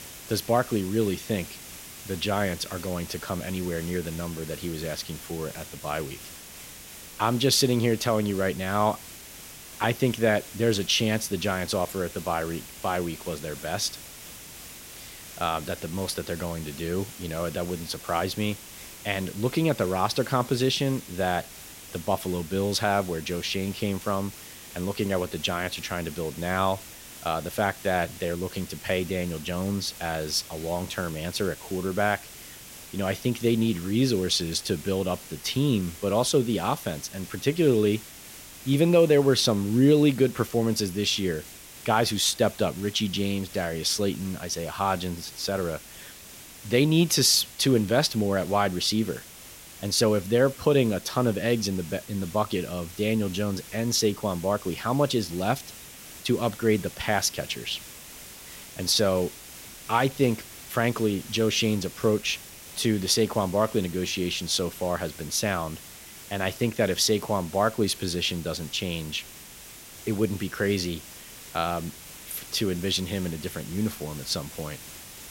does Barkley really think the Giants are going to come anywhere near the number that he was asking for at the bye week? I'm just sitting here telling you right now, I think that there's a chance the Giants offer at the bye week bye week was their best. Uh, that the most that they're going to do, you know, that wouldn't surprise me. And looking at the roster composition that the Buffalo Bills have where Joe Shane came from, and looking at what the Giants are trying to build now, uh, the fact that they're looking to pay Daniel Jones as a long-term answer at quarterback, you know, I think they need resources to build up the team, but also the offense, and particularly, even though there were some really good performances this year, guys who stepped up, Richie James, Darius Slayton, Isaiah Hodgins, etc., they need to to invest more at wide receiver. And so, if they're putting a ton of eggs in the in the bucket of Daniel Jones and Saquon Barkley, how much is left to upgrade the pass catchers? And so, I think, frankly, Joe Shane's approach to the Saquon Barkley negotiations so far has been sound. And I think that if Saquon Barkley's position doesn't change, it wouldn't be crazy um, f- to envision him in a different uniform at some point.